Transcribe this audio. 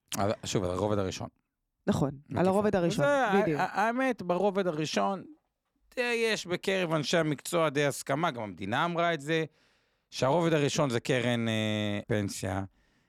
אבל, שוב, אז... נכון, על הרובד הראשון. נכון, על הרובד הראשון, בדיוק. האמת, ברובד הראשון, יש בקרב אנשי המקצוע די הסכמה, גם המדינה אמרה את זה, שהרובד הראשון זה קרן פנסיה